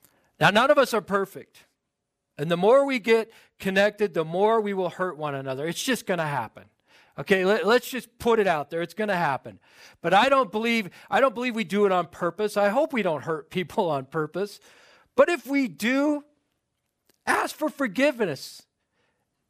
Now none of us are perfect. And the more we get connected, the more we will hurt one another. It's just going to happen. Okay, let, let's just put it out there. It's going to happen. But I don't believe I don't believe we do it on purpose. I hope we don't hurt people on purpose. But if we do, ask for forgiveness.